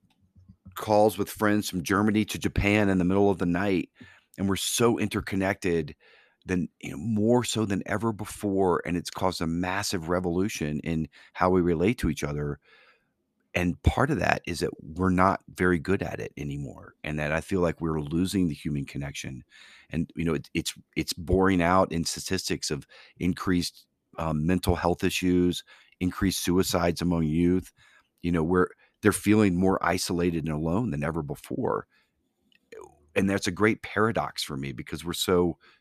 calls with friends from Germany to Japan in the middle of the night, and we're so interconnected, then, you know, more so than ever before. And it's caused a massive revolution in how we relate to each other and part of that is that we're not very good at it anymore and that i feel like we're losing the human connection and you know it, it's it's boring out in statistics of increased um, mental health issues increased suicides among youth you know where they're feeling more isolated and alone than ever before and that's a great paradox for me because we're so